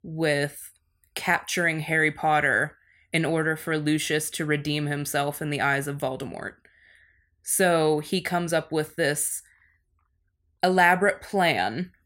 with capturing harry potter in order for Lucius to redeem himself in the eyes of Voldemort. So he comes up with this elaborate plan.